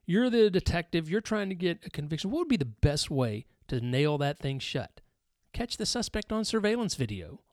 you're the detective you're trying to get a conviction what would be the best way to nail that thing shut Catch the suspect on surveillance video,